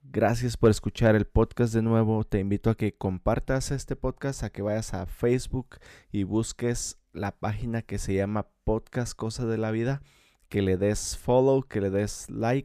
Gracias por escuchar el podcast de nuevo. Te invito a que compartas este podcast, a que vayas a Facebook y busques la página que se llama Podcast Cosas de la Vida. Que le des follow, que le des